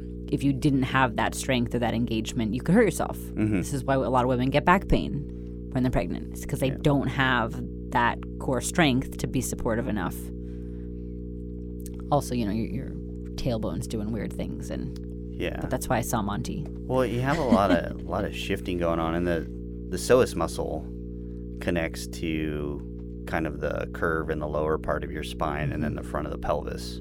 if you didn't have that strength or that engagement, you could hurt yourself. Mm-hmm. this is why a lot of women get back pain when they're pregnant, because they yeah. don't have that core strength to be supportive enough. also, you know, you're tailbones doing weird things and yeah but that's why i saw monty well you have a lot of a lot of shifting going on and the the psoas muscle connects to kind of the curve in the lower part of your spine mm-hmm. and then the front of the pelvis